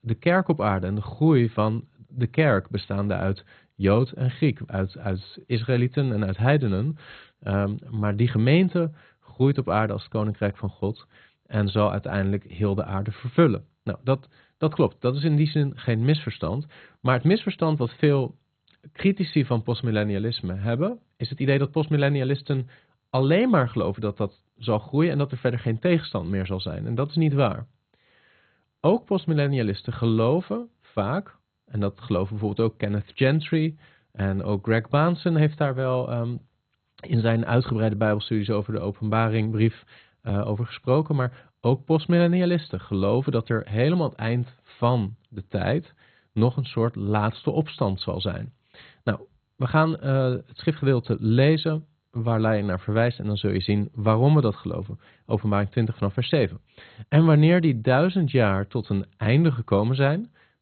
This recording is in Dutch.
de kerk op aarde en de groei van de kerk bestaande uit Jood en Griek, uit, uit Israëlieten en uit heidenen. Um, maar die gemeente groeit op aarde als het koninkrijk van God en zal uiteindelijk heel de aarde vervullen. Nou, dat, dat klopt. Dat is in die zin geen misverstand. Maar het misverstand wat veel critici van postmillennialisme hebben... is het idee dat postmillennialisten... alleen maar geloven dat dat zal groeien... en dat er verder geen tegenstand meer zal zijn. En dat is niet waar. Ook postmillennialisten geloven vaak... en dat geloven bijvoorbeeld ook Kenneth Gentry... en ook Greg Bansen heeft daar wel... Um, in zijn uitgebreide bijbelstudies... over de openbaringbrief uh, over gesproken... maar ook postmillennialisten geloven... dat er helemaal het eind van de tijd... nog een soort laatste opstand zal zijn... We gaan uh, het schriftgedeelte lezen waar Leijen naar verwijst, en dan zul je zien waarom we dat geloven. Openbaring 20 vanaf vers 7. En wanneer die duizend jaar tot een einde gekomen zijn,